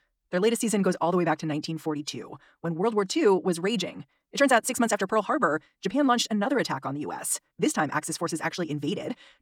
Their latest season goes all the way back to 1942, when World War II was raging. It turns out six months after Pearl Harbor, Japan launched another attack on the US. This time, Axis forces actually invaded.